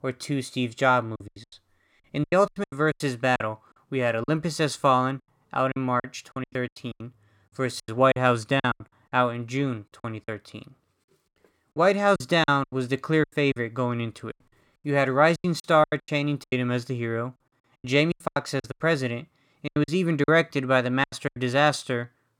or two Steve Jobs movies. In the Ultimate Versus battle, we had Olympus Has Fallen, out in March 2013, versus White House Down, out in June 2013. White House Down was the clear favorite going into it. You had a rising star Channing Tatum as the hero, Jamie Foxx as the president, and it was even directed by the master of disaster,